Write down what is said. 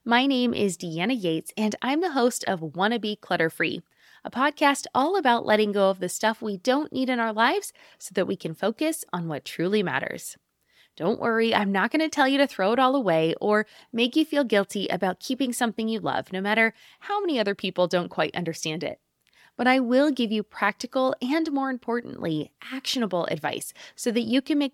My name is Deanna Yates, and I'm the host of Wanna Be Clutter Free, a podcast all about letting go of the stuff we don't need in our lives so that we can focus on what truly matters. Don't worry, I'm not going to tell you to throw it all away or make you feel guilty about keeping something you love, no matter how many other people don't quite understand it. But I will give you practical and, more importantly, actionable advice so that you can